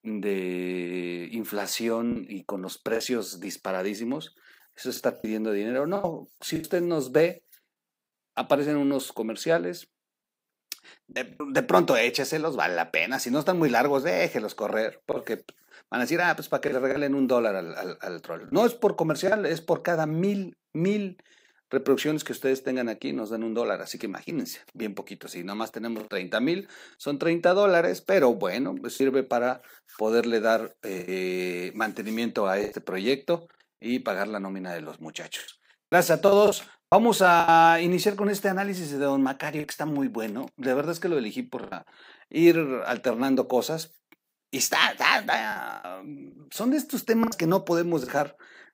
de inflación y con los precios disparadísimos, eso es está pidiendo dinero. No, si usted nos ve, aparecen unos comerciales, de, de pronto écheselos, vale la pena. Si no están muy largos, déjelos correr, porque... Van a decir, ah, pues para que le regalen un dólar al, al, al troll. No es por comercial, es por cada mil, mil reproducciones que ustedes tengan aquí, nos dan un dólar. Así que imagínense, bien poquito. Si nada más tenemos 30 mil, son 30 dólares, pero bueno, pues sirve para poderle dar eh, mantenimiento a este proyecto y pagar la nómina de los muchachos. Gracias a todos. Vamos a iniciar con este análisis de Don Macario, que está muy bueno. De verdad es que lo elegí por ir alternando cosas. Y está, está, está. son de estos temas que no podemos dejar